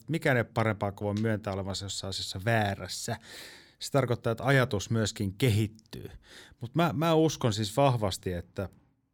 mikään ei parempaa kuin voi myöntää olevansa jossain väärässä se tarkoittaa, että ajatus myöskin kehittyy. Mutta mä, mä, uskon siis vahvasti, että,